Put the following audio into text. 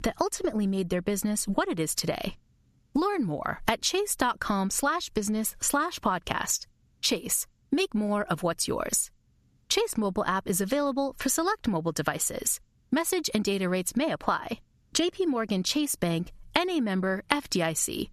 that ultimately made their business what it is today learn more at chase.com business slash podcast chase make more of what's yours chase mobile app is available for select mobile devices Message and data rates may apply. JP Morgan Chase Bank, N.A. member FDIC.